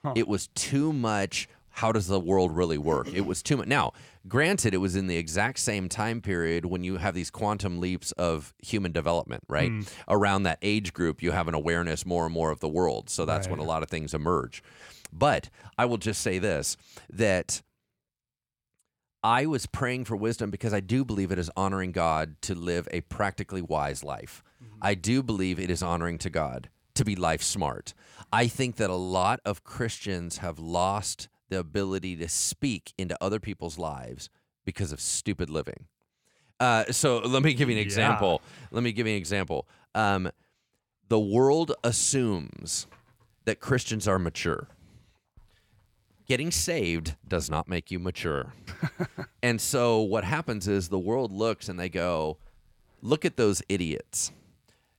it was too much. How does the world really work? It was too much. Now, granted, it was in the exact same time period when you have these quantum leaps of human development, right? Mm. Around that age group, you have an awareness more and more of the world. So that's right. when a lot of things emerge. But I will just say this that I was praying for wisdom because I do believe it is honoring God to live a practically wise life. Mm-hmm. I do believe it is honoring to God to be life smart. I think that a lot of Christians have lost. The ability to speak into other people's lives because of stupid living. Uh, so let me give you an example. Yeah. Let me give you an example. Um, the world assumes that Christians are mature. Getting saved does not make you mature. and so what happens is the world looks and they go, look at those idiots.